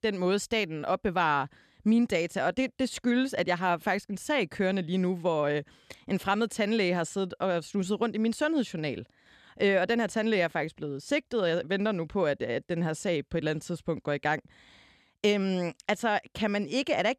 den måde staten opbevarer mine data. Og det, det skyldes, at jeg har faktisk en sag kørende lige nu, hvor øh, en fremmed tandlæge har siddet og slusset rundt i min sundhedsjournal. Øh, og den her tandlæge er faktisk blevet sigtet, og jeg venter nu på, at, at den her sag på et eller andet tidspunkt går i gang. Øh, altså, kan man ikke, er der